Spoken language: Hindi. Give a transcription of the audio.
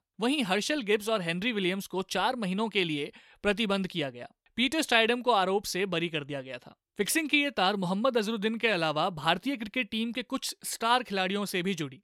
वही हर्षल गिब्स और हेनरी विलियम्स को चार महीनों के लिए प्रतिबंध किया गया पीटर स्टाइडम को आरोप से बरी कर दिया गया था फिक्सिंग की ये तार मोहम्मद अजरुद्दीन के अलावा भारतीय क्रिकेट टीम के कुछ स्टार खिलाड़ियों से भी